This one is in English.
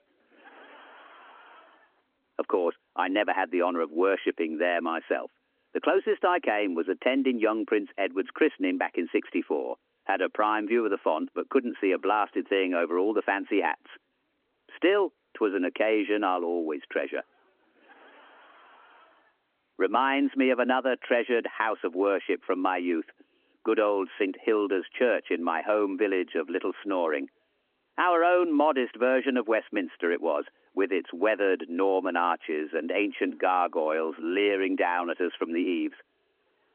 of course, I never had the honor of worshipping there myself. The closest I came was attending young Prince Edward's christening back in 64 had a prime view of the font but couldn't see a blasted thing over all the fancy hats still twas an occasion i'll always treasure. reminds me of another treasured house of worship from my youth good old saint hilda's church in my home village of little snoring our own modest version of westminster it was with its weathered norman arches and ancient gargoyles leering down at us from the eaves.